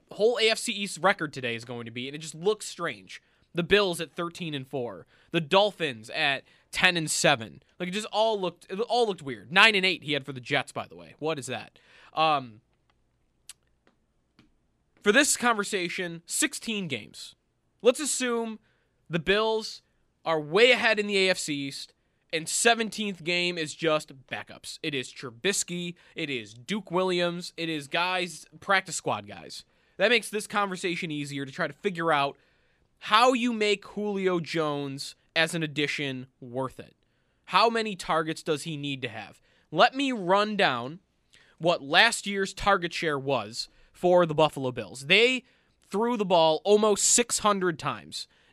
whole AFC East record today is going to be, and it just looks strange. The Bills at 13 and four. The Dolphins at 10 and seven. Like it just all looked it all looked weird. Nine and eight he had for the Jets, by the way. What is that? Um for this conversation, 16 games. Let's assume the Bills are way ahead in the AFC East, and 17th game is just backups. It is Trubisky, it is Duke Williams, it is guys, practice squad guys. That makes this conversation easier to try to figure out how you make Julio Jones as an addition worth it. How many targets does he need to have? Let me run down what last year's target share was. For the Buffalo Bills, they threw the ball almost 600 times,